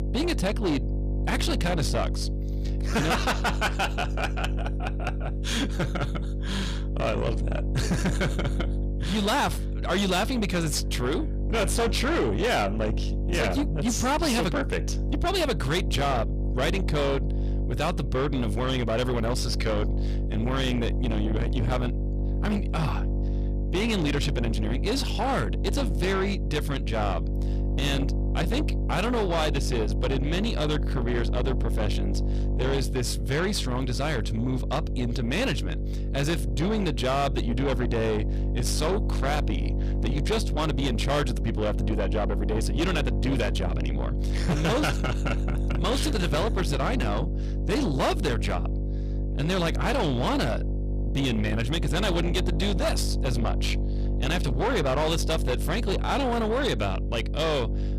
being a tech lead actually kind of sucks. You know? oh, I love that. you laugh. Are you laughing because it's true? No, it's so true. Yeah, I'm like yeah. It's like you, that's you probably have so a, perfect. You probably have a great job writing code without the burden of worrying about everyone else's code and worrying that you know you, you haven't I mean uh, being in leadership and engineering is hard it's a very different job and I think, I don't know why this is, but in many other careers, other professions, there is this very strong desire to move up into management as if doing the job that you do every day is so crappy that you just want to be in charge of the people who have to do that job every day so you don't have to do that job anymore. Most, most of the developers that I know, they love their job and they're like, I don't want to. Be in management because then I wouldn't get to do this as much, and I have to worry about all this stuff that frankly, I don't want to worry about, like oh,